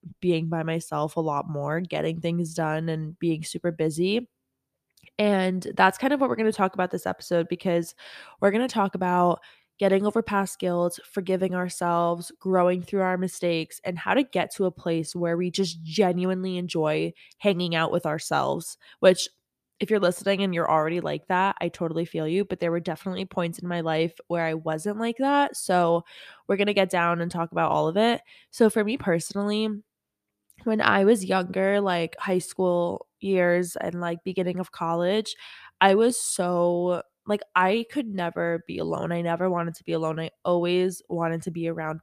Being by myself a lot more, getting things done and being super busy. And that's kind of what we're going to talk about this episode because we're going to talk about getting over past guilt, forgiving ourselves, growing through our mistakes, and how to get to a place where we just genuinely enjoy hanging out with ourselves. Which, if you're listening and you're already like that, I totally feel you, but there were definitely points in my life where I wasn't like that. So, we're going to get down and talk about all of it. So, for me personally, when I was younger, like high school years and like beginning of college, I was so, like, I could never be alone. I never wanted to be alone. I always wanted to be